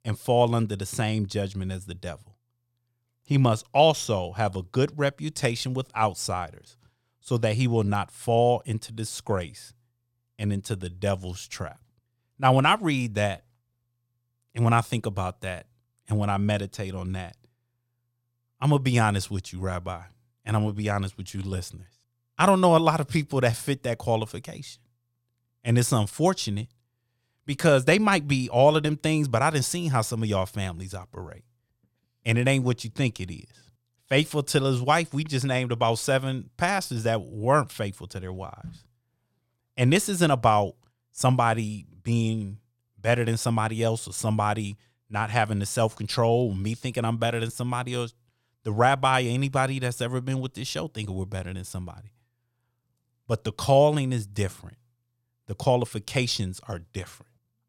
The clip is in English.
and fall under the same judgment as the devil. He must also have a good reputation with outsiders. So that he will not fall into disgrace and into the devil's trap. Now, when I read that, and when I think about that, and when I meditate on that, I'm gonna be honest with you, Rabbi, and I'm gonna be honest with you, listeners. I don't know a lot of people that fit that qualification. And it's unfortunate because they might be all of them things, but I've seen how some of y'all families operate. And it ain't what you think it is. Faithful to his wife, we just named about seven pastors that weren't faithful to their wives. And this isn't about somebody being better than somebody else or somebody not having the self control, me thinking I'm better than somebody else, the rabbi, anybody that's ever been with this show thinking we're better than somebody. But the calling is different, the qualifications are different.